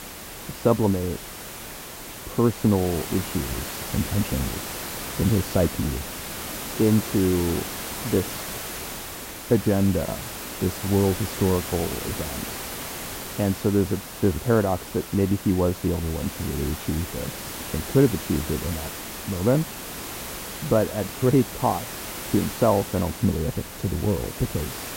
sublimate personal issues and tensions in his psyche into this agenda, this world historical event. And so there's a there's a paradox that maybe he was the only one to really achieve this and could have achieved it in that moment, but at great cost to himself and ultimately I think to the world because